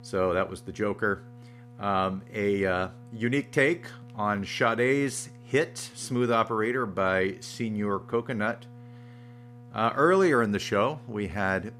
So that was The Joker. Um, a uh, unique take on Sade's hit Smooth Operator by Senior Coconut. Uh, earlier in the show, we had